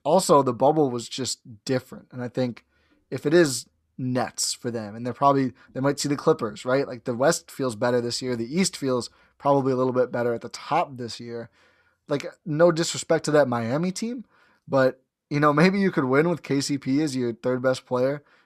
also, the bubble was just different, and I think if it is. Nets for them, and they're probably they might see the Clippers, right? Like the West feels better this year, the East feels probably a little bit better at the top this year. Like, no disrespect to that Miami team, but you know, maybe you could win with KCP as your third best player